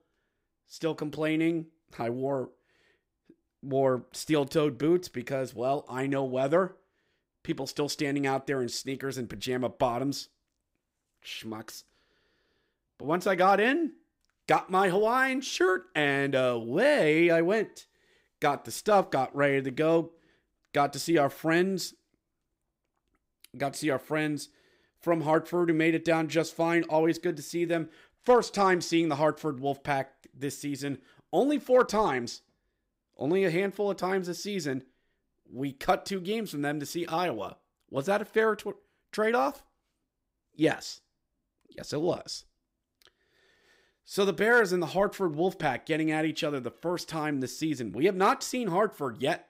still complaining. I wore wore steel-toed boots because, well, I know weather. People still standing out there in sneakers and pajama bottoms. Schmucks. But once I got in, got my Hawaiian shirt and away I went. Got the stuff, got ready to go, got to see our friends. Got to see our friends from Hartford who made it down just fine. Always good to see them. First time seeing the Hartford Wolfpack this season. Only four times, only a handful of times this season. We cut two games from them to see Iowa. Was that a fair tra- trade off? Yes. Yes, it was. So the Bears and the Hartford Wolfpack getting at each other the first time this season. We have not seen Hartford yet